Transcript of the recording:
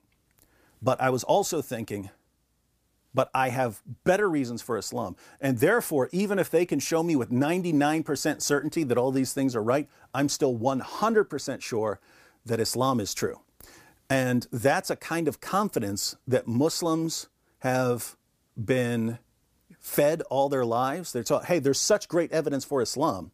But I was also thinking, but I have better reasons for Islam. And therefore, even if they can show me with 99% certainty that all these things are right, I'm still 100% sure that Islam is true. And that's a kind of confidence that Muslims have been. Fed all their lives. They're taught, hey, there's such great evidence for Islam,